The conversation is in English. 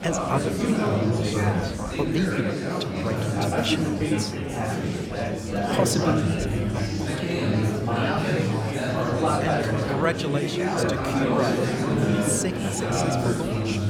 as other people? Or even to break into machines? The possibilities. Are multiplying. And congratulations to CubeRider for their second successful launch